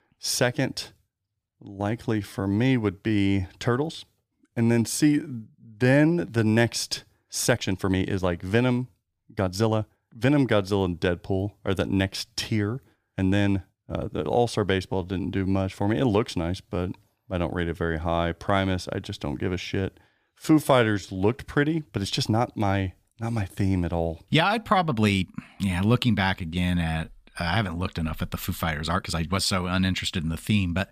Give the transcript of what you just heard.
Second, likely for me, would be Turtles. And then, see, then the next section for me is like Venom, Godzilla, Venom, Godzilla, and Deadpool are that next tier. And then. Uh, the All Star Baseball didn't do much for me. It looks nice, but I don't rate it very high. Primus, I just don't give a shit. Foo Fighters looked pretty, but it's just not my not my theme at all. Yeah, I'd probably yeah. Looking back again at, I haven't looked enough at the Foo Fighters art because I was so uninterested in the theme. But